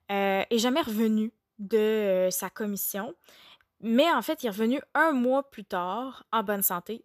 euh, est jamais revenu de euh, sa commission. Mais en fait, il est revenu un mois plus tard en bonne santé,